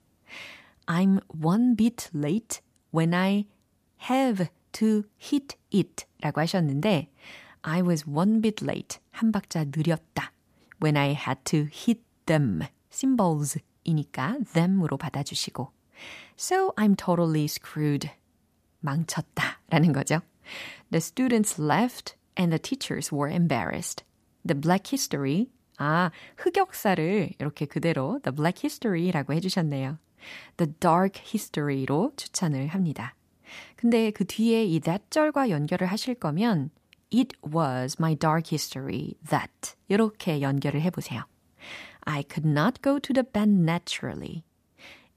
I'm one bit late when I have to hit it. 라고 하셨는데, I was one bit late. 한 박자 느렸다. when I had to hit them. symbols 이니까 them으로 받아주시고, So I'm totally screwed. 망쳤다. 라는 거죠. The students left and the teachers were embarrassed. The black history. 아, 흑역사를 이렇게 그대로 the black history라고 해주셨네요. The dark history로 추천을 합니다. 근데 그 뒤에 이 that절과 연결을 하실 거면 it was my dark history that. 이렇게 연결을 해보세요. I could not go to the band naturally.